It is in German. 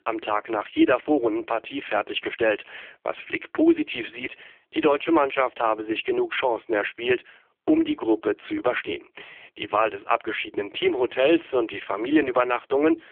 am Tag nach jeder Vorrundenpartie fertiggestellt, was Flick positiv sieht, die deutsche Mannschaft habe sich genug Chancen erspielt, um die Gruppe zu überstehen. Die Wahl des abgeschiedenen Teamhotels und die Familienübernachtungen